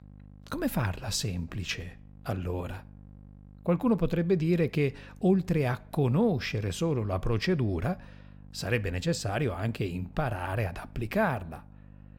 Come farla semplice, allora? Qualcuno potrebbe dire che oltre a conoscere solo la procedura, sarebbe necessario anche imparare ad applicarla.